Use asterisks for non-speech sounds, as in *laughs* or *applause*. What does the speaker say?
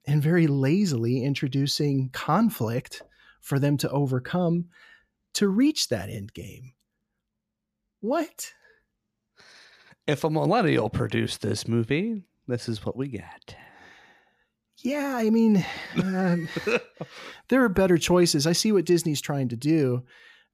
and very lazily introducing conflict for them to overcome to reach that end game what if a millennial produced this movie this is what we get yeah i mean um, *laughs* there are better choices i see what disney's trying to do